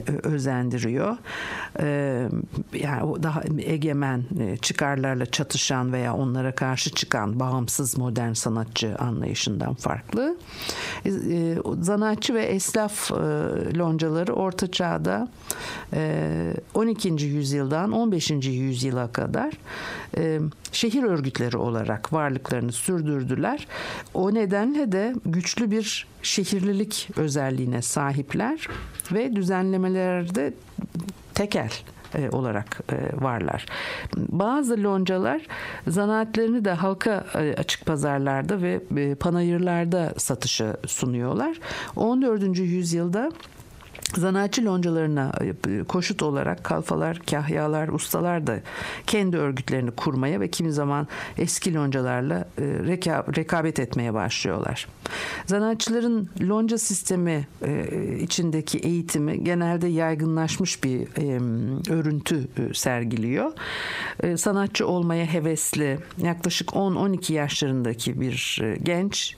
e, özendiriyor. E, yani o daha egemen e, çıkarlarla çatışan veya onlara karşı çıkan bağımsız modern sanatçı anlayışından farklı. Eee e, zanaatçı ve esnaf e, loncaları Orta Çağ'da e, 12. yüzyıldan 15. yüzyıla kadar e, şehir örgütleri olarak varlıklarını sürdürdüler. O nedenle de güçlü bir şehirlilik özelliğine sahipler ve düzenlemelerde tekel olarak varlar. Bazı loncalar zanaatlerini de halka açık pazarlarda ve panayırlarda satışa sunuyorlar. 14. yüzyılda zanaatçı loncalarına koşut olarak kalfalar, kahyalar, ustalar da kendi örgütlerini kurmaya ve kimi zaman eski loncalarla rekabet etmeye başlıyorlar. Sanatçıların lonca sistemi içindeki eğitimi genelde yaygınlaşmış bir örüntü sergiliyor. Sanatçı olmaya hevesli yaklaşık 10-12 yaşlarındaki bir genç